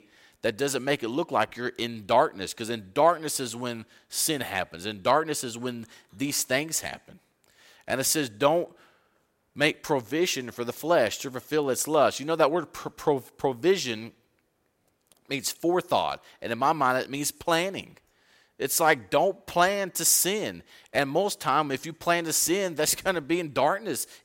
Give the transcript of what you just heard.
That doesn't make it look like you're in darkness, because in darkness is when sin happens. In darkness is when these things happen. And it says, don't make provision for the flesh to fulfill its lust. You know that word? provision means forethought. And in my mind it means planning. It's like, don't plan to sin, and most time, if you plan to sin, that's going to be in darkness